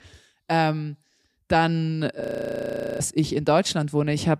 Ähm, dann, dass ich in Deutschland wohne, ich